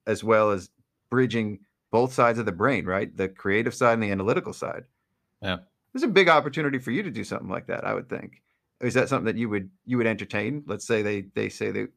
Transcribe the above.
as well as bridging both sides of the brain right the creative side and the analytical side yeah there's a big opportunity for you to do something like that i would think is that something that you would you would entertain let's say they they say they,